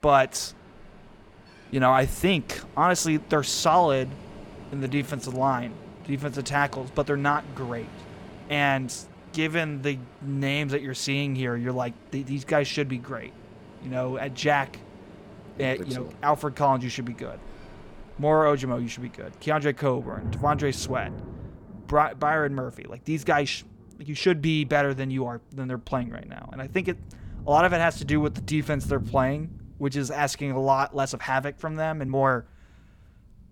But. You know, I think honestly they're solid in the defensive line. Defensive tackles, but they're not great. And given the names that you're seeing here, you're like these guys should be great. You know, at Jack, yeah, at, you so. know, Alfred Collins you should be good. More Ojimo you should be good. Keandre Coburn, Devondre Sweat, By- Byron Murphy. Like these guys like you should be better than you are than they're playing right now. And I think it a lot of it has to do with the defense they're playing. Which is asking a lot less of havoc from them and more